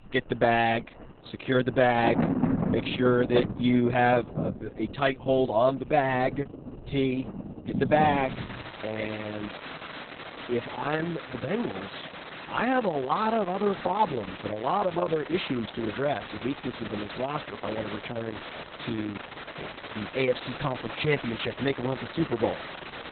get the bag, secure the bag, make sure that you have a, a tight hold on the bag. T get the bag. And if I'm the Bengals, I have a lot of other problems and a lot of other issues to address and weaknesses on this roster if I want to return to you know, the AFC Conference Championship, make a run at the Super Bowl.